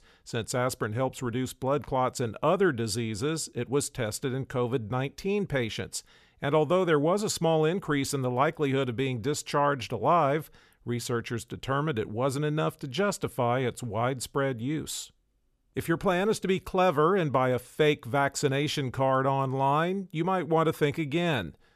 Since aspirin helps reduce blood clots and other diseases, it was tested in COVID 19 patients. And although there was a small increase in the likelihood of being discharged alive, researchers determined it wasn't enough to justify its widespread use. If your plan is to be clever and buy a fake vaccination card online, you might want to think again.